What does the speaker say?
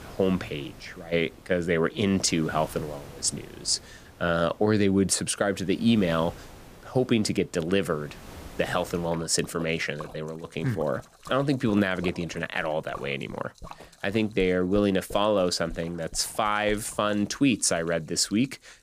the homepage, right? Because they were into health and wellness news. Uh, or they would subscribe to the email hoping to get delivered the health and wellness information that they were looking mm. for. I don't think people navigate the internet at all that way anymore. I think they are willing to follow something that's five fun tweets I read this week